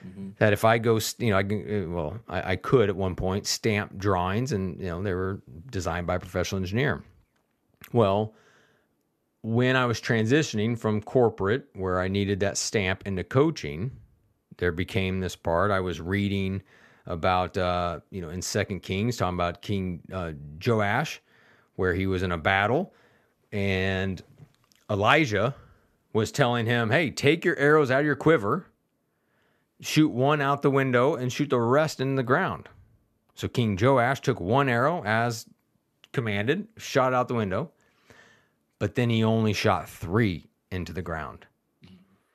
That if I go, you know, I well, I, I could at one point stamp drawings and you know, they were designed by a professional engineer. Well, when I was transitioning from corporate where I needed that stamp into coaching, there became this part. I was reading about, uh, you know, in Second Kings, talking about King uh, Joash, where he was in a battle and Elijah was telling him, Hey, take your arrows out of your quiver. Shoot one out the window and shoot the rest in the ground, so King Joe Ash took one arrow as commanded, shot out the window, but then he only shot three into the ground,